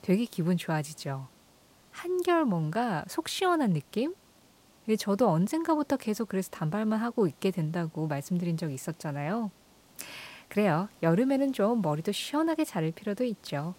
되게 기분 좋아지죠. 한결 뭔가 속시원한 느낌? 저도 언젠가부터 계속 그래서 단발만 하고 있게 된다고 말씀드린 적 있었잖아요. 그래요. 여름에는 좀 머리도 시원하게 자를 필요도 있죠.